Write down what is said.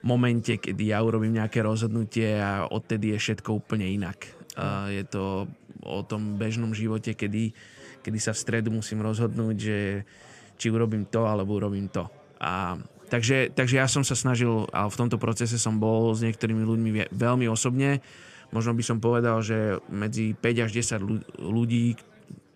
momente, kedy ja urobím nejaké rozhodnutie a odtedy je všetko úplne inak. Uh-huh. Je to o tom bežnom živote, kedy, kedy sa v stredu musím rozhodnúť, že, či urobím to, alebo urobím to. A, takže, takže ja som sa snažil a v tomto procese som bol s niektorými ľuďmi veľmi osobne. Možno by som povedal, že medzi 5 až 10 ľudí,